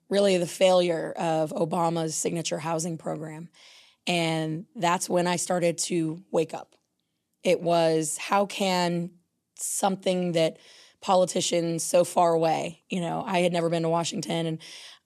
really the failure of obama's signature housing program and that's when i started to wake up it was how can something that politicians so far away you know i had never been to washington and